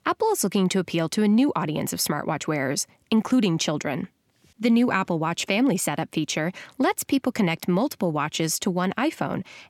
Apple is looking to appeal to a new audience of smartwatch wearers, including children. The new Apple Watch family setup feature lets people connect multiple watches to one iPhone,